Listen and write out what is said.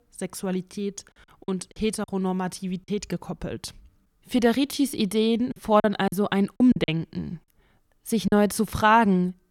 Sexualität und Heteronormativität gekoppelt. Federicis Ideen fordern also ein Umdenken, sich neu zu fragen,